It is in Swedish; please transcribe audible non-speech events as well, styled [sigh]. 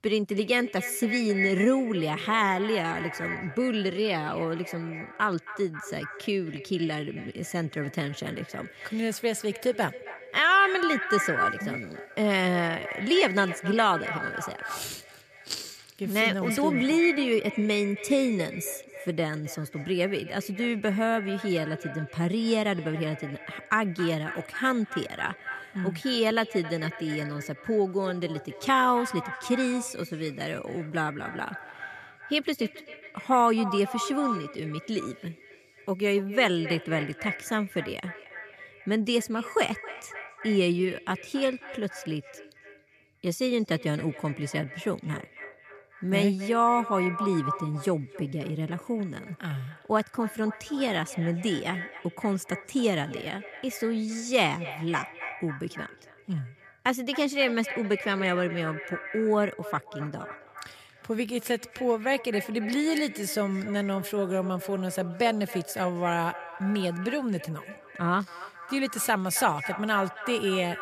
svinroliga, härliga, liksom, bullriga och liksom alltid så här kul killar center of attention. Cornelis liksom. Vreeswijk-typen? Ja men lite så. Liksom. Mm. Äh, levnadsglada kan man väl säga. [sniffs] Nej, och Då blir det ju ett maintenance för den som står bredvid. Alltså, du behöver ju hela tiden parera, Du behöver hela tiden agera och hantera. Mm. Och hela tiden att det är någon så här pågående, lite kaos, lite kris och så vidare. Och bla bla bla Helt plötsligt har ju det försvunnit ur mitt liv. Och jag är väldigt väldigt tacksam för det. Men det som har skett är ju att helt plötsligt... Jag säger ju inte att jag är en okomplicerad person. här men mm. jag har ju blivit den jobbiga i relationen. Mm. Och att konfronteras med det och konstatera det är så jävla obekvämt. Mm. Alltså Det kanske är det mest obekväma jag varit med om på år och fucking dag. På vilket sätt påverkar det? För Det blir lite som när någon frågar om man får några benefits av att vara medberoende till någon. Mm. Det är ju lite samma sak. Att man alltid är,